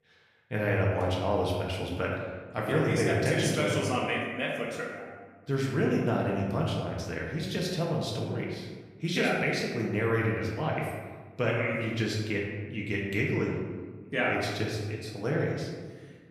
And I end up watching all the specials, but I've really yeah, he's paid got attention to two specials to him. on Netflix right now. There's really not any punchlines there. He's just telling stories. He's just yeah. basically narrating his life, but mm-hmm. you just get you get giggly. Yeah. It's just it's hilarious.